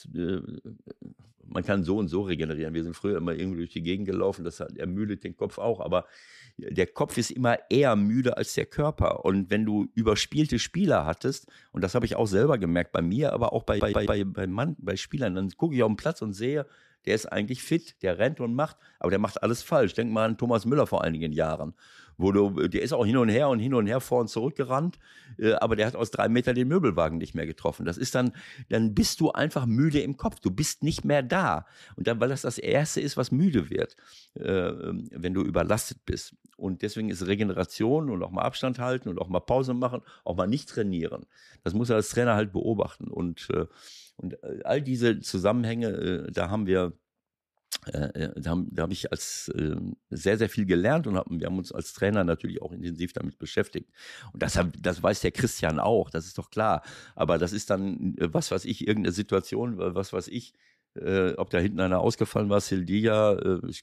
man kann so und so regenerieren. Wir sind früher immer irgendwie durch die Gegend gelaufen, das hat, ermüdet den Kopf auch, aber der Kopf ist immer eher müde als der Körper. Und wenn du überspielte Spieler hattest, und das habe ich auch selber gemerkt, bei mir, aber auch bei, bei, Mann, bei Spielern, dann gucke ich auf den Platz und sehe, der ist eigentlich fit, der rennt und macht, aber der macht alles falsch. Denk mal an Thomas Müller vor einigen Jahren, wo du, der ist auch hin und her und hin und her, vor und zurück gerannt, äh, aber der hat aus drei Metern den Möbelwagen nicht mehr getroffen. Das ist dann, dann bist du einfach müde im Kopf, du bist nicht mehr da. Und dann, weil das das Erste ist, was müde wird, äh, wenn du überlastet bist. Und deswegen ist Regeneration und auch mal Abstand halten und auch mal Pause machen, auch mal nicht trainieren. Das muss er als Trainer halt beobachten. Und äh, und all diese Zusammenhänge, da haben wir, da habe ich als sehr sehr viel gelernt und wir haben uns als Trainer natürlich auch intensiv damit beschäftigt und das, das weiß der Christian auch, das ist doch klar. Aber das ist dann was, weiß ich irgendeine Situation, was weiß ich, ob da hinten einer ausgefallen war, Silvia, ich